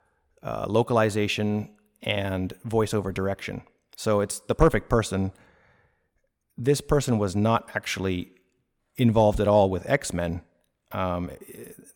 localization and voiceover direction. So, it's the perfect person. This person was not actually involved at all with X Men. Um,